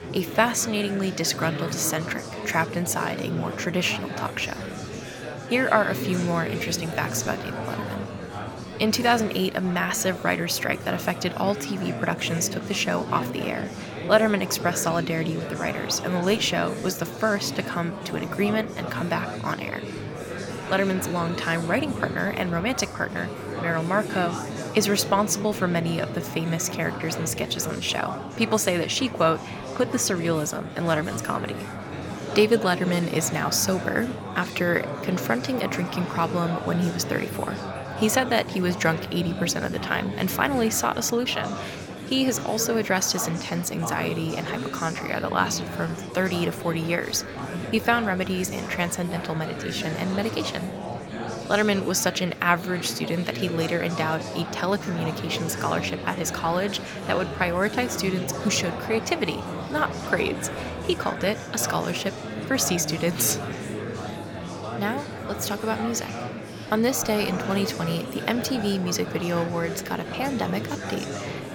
a fascinatingly disgruntled eccentric trapped inside a more traditional talk show. Here are a few more interesting facts about David Letterman. In 2008, a massive writer's strike that affected all TV productions took the show off the air. Letterman expressed solidarity with the writers, and the late show was the first to come to an agreement and come back on air. Letterman's longtime writing partner and romantic partner, Meryl Marco, is responsible for many of the famous characters and sketches on the show. People say that she, quote, put the surrealism in Letterman's comedy. David Letterman is now sober after confronting a drinking problem when he was 34. He said that he was drunk 80% of the time and finally sought a solution. He has also addressed his intense anxiety and hypochondria that lasted from 30 to 40 years. He found remedies in transcendental meditation and medication. Letterman was such an average student that he later endowed a telecommunications scholarship at his college that would prioritize students who showed creativity, not grades. He called it a scholarship for C students. Now, let's talk about music. On this day in 2020, the MTV Music Video Awards got a pandemic update.